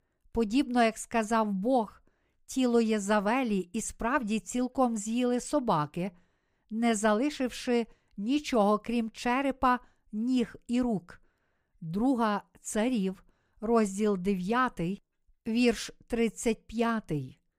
Подібно, як сказав Бог, тіло Єзавелі і справді цілком з'їли собаки, не залишивши нічого, крім черепа, ніг і рук. Друга царів, розділ 9, вірш 35.